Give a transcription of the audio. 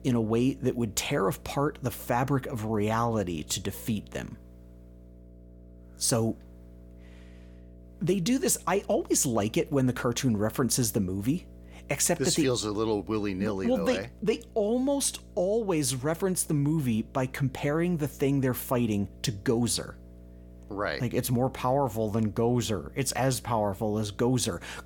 in a way that would tear apart the fabric of reality to defeat them. So they do this. I always like it when the cartoon references the movie. Except this they, feels a little willy nilly. Well, they eh? they almost always reference the movie by comparing the thing they're fighting to Gozer. Right, like it's more powerful than Gozer. It's as powerful as Gozer.